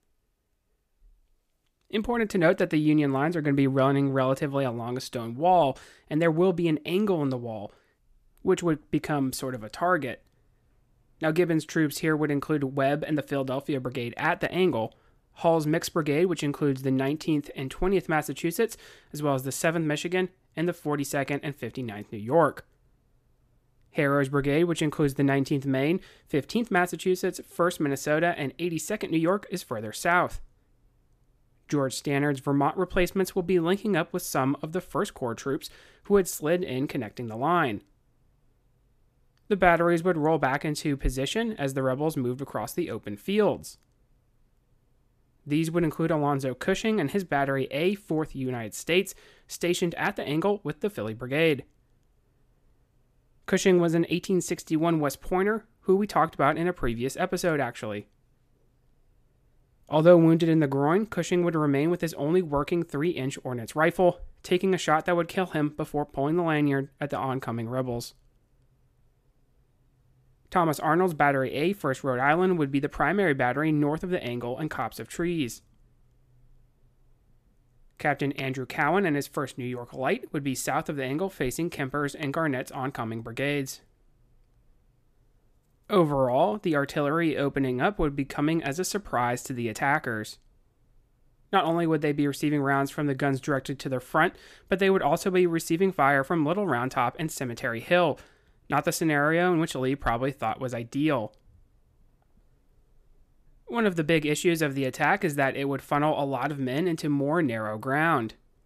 Important to note that the Union lines are going to be running relatively along a stone wall and there will be an angle in the wall which would become sort of a target. Now Gibbon's troops here would include Webb and the Philadelphia brigade at the angle, Hall's mixed brigade which includes the 19th and 20th Massachusetts as well as the 7th Michigan and the 42nd and 59th New York. Caro's brigade, which includes the 19th Maine, 15th Massachusetts, 1st Minnesota, and 82nd New York, is further south. George Stannard's Vermont replacements will be linking up with some of the 1st Corps troops who had slid in connecting the line. The batteries would roll back into position as the rebels moved across the open fields. These would include Alonzo Cushing and his Battery A, 4th United States, stationed at the angle with the Philly Brigade. Cushing was an 1861 West Pointer, who we talked about in a previous episode, actually. Although wounded in the groin, Cushing would remain with his only working 3 inch ordnance rifle, taking a shot that would kill him before pulling the lanyard at the oncoming rebels. Thomas Arnold's Battery A, First Rhode Island, would be the primary battery north of the angle and copse of trees. Captain Andrew Cowan and his first New York Light would be south of the angle facing Kempers and Garnett's oncoming brigades. Overall, the artillery opening up would be coming as a surprise to the attackers. Not only would they be receiving rounds from the guns directed to their front, but they would also be receiving fire from Little Round Top and Cemetery Hill, not the scenario in which Lee probably thought was ideal. One of the big issues of the attack is that it would funnel a lot of men into more narrow ground.